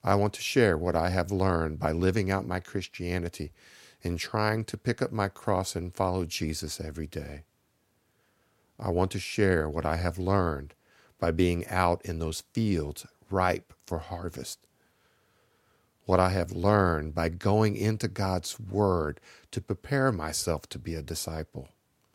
i want to share what i have learned by living out my christianity and trying to pick up my cross and follow jesus every day i want to share what i have learned by being out in those fields ripe for harvest what i have learned by going into god's word to prepare myself to be a disciple